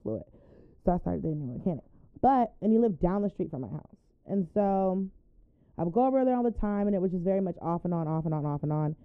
fluid. So I started dating a mechanic. But and he lived down the street from my house. And so. I would go over there all the time, and it was just very much off and on, off and on, off and on.